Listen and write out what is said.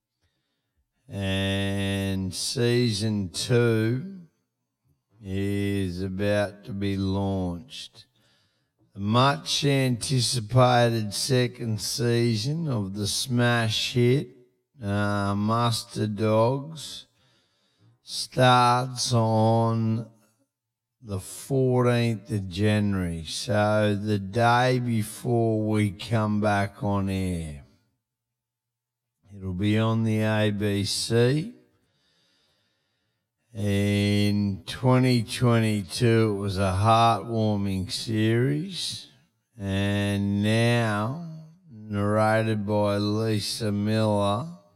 And season two is about to be launched. The much anticipated second season of the smash hit, uh, Mustard Dogs, starts on the 14th of January. So the day before we come back on air. It'll be on the ABC. In 2022, it was a heartwarming series. And now, narrated by Lisa Miller.